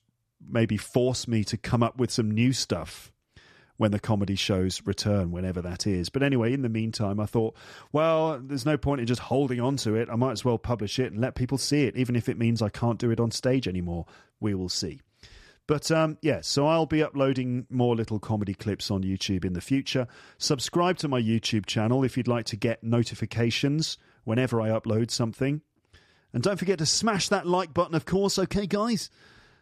maybe force me to come up with some new stuff when the comedy shows return, whenever that is. But anyway, in the meantime, I thought, well, there's no point in just holding on to it. I might as well publish it and let people see it, even if it means I can't do it on stage anymore. We will see but um, yeah so i'll be uploading more little comedy clips on youtube in the future subscribe to my youtube channel if you'd like to get notifications whenever i upload something and don't forget to smash that like button of course okay guys